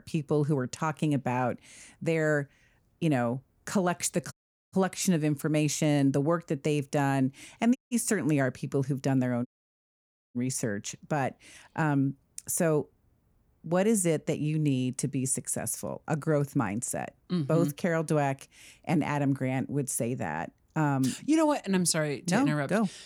people who are talking about their, you know, Collect, the collection of information the work that they've done and these certainly are people who've done their own research but um, so what is it that you need to be successful a growth mindset mm-hmm. both carol dweck and adam grant would say that um, you know what and i'm sorry to no, interrupt go.